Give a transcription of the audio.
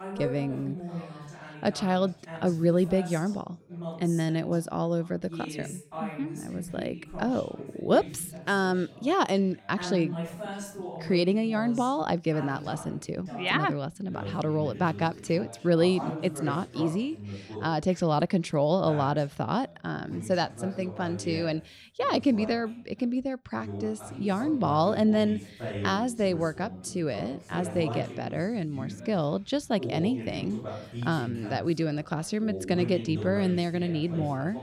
giving a child a really big yarn ball, and then it was all over the classroom. Mm-hmm. I was like, oh, whoops, um, yeah, and actually creating a yarn ball i've given that lesson too it's yeah another lesson about how to roll it back up too it's really it's not easy uh, it takes a lot of control a lot of thought um so that's something fun too and yeah it can be their it can be their practice yarn ball and then as they work up to it as they get better and more skilled just like anything um that we do in the classroom it's going to get deeper and they're going to need more